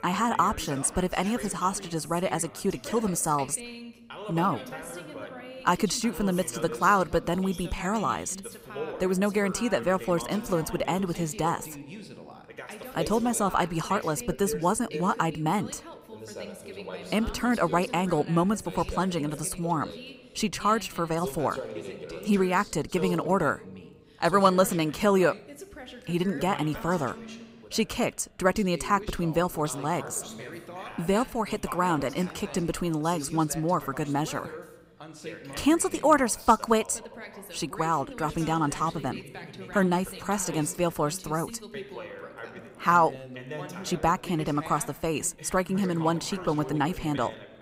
I had options, but if any of his hostages read it as a cue to kill themselves, no. I could shoot from the midst of the cloud, but then we'd be paralyzed. There was no guarantee that Vailfour's influence would end with his death. I told myself I'd be heartless, but this wasn't what I'd meant. Imp turned a right angle moments before plunging into the swarm. She charged for Valefor. He reacted, giving an order Everyone listening, kill you. He didn't get any further. She kicked, directing the attack between Valefor's legs. Valefor hit the ground, and Imp kicked him between the legs once more for good measure. Cancel the orders, fuckwit! She growled, dropping down on top of him. Her knife pressed against Valefor's throat how she backhanded him across the face striking him in one cheekbone with the knife handle